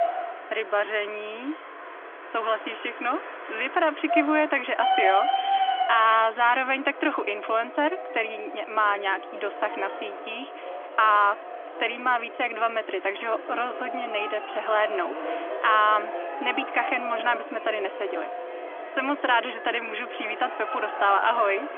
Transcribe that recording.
rybaření, souhlasí všechno? Vypadá přikivuje, takže asi jo. A zároveň tak trochu influencer, který ně, má nějaký dosah na sítích a který má více jak dva metry, takže ho rozhodně nejde přehlédnout. A nebýt kachen, možná bychom tady neseděli. Jsem moc ráda, že tady můžu přivítat. Pepu Dostala Ahoj.